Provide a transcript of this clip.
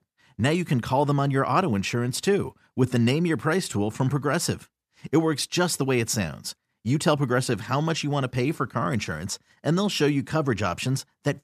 Now you can call them on your auto insurance too with the Name Your Price tool from Progressive. It works just the way it sounds. You tell Progressive how much you want to pay for car insurance, and they'll show you coverage options that